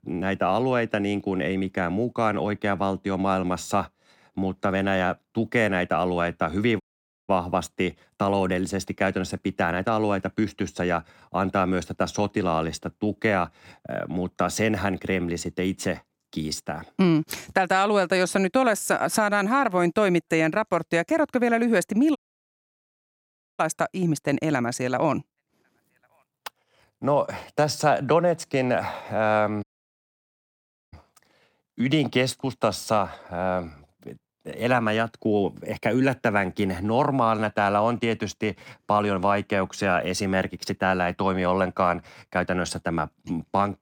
näitä alueita niin kuin ei mikään mukaan oikea valtio mutta Venäjä tukee näitä alueita hyvin vahvasti taloudellisesti. Käytännössä pitää näitä alueita pystyssä ja antaa myös tätä sotilaallista tukea, mutta senhän Kremli sitten itse kiistää. Mm. Tältä alueelta, jossa nyt olessa, saadaan harvoin toimittajien raportteja. Kerrotko vielä lyhyesti, millaista ihmisten elämä siellä on? No tässä Donetskin ähm, ydinkeskustassa... Ähm, elämä jatkuu ehkä yllättävänkin normaalina. Täällä on tietysti paljon vaikeuksia. Esimerkiksi täällä ei toimi ollenkaan käytännössä tämä